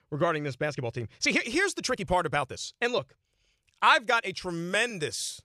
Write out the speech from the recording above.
regarding this basketball team. See, here, here's the tricky part about this. And look, I've got a tremendous